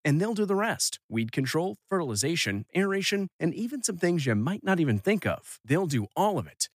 and they'll do the rest: weed control, fertilization, aeration, and even some things you might not even think of. They'll do all of it,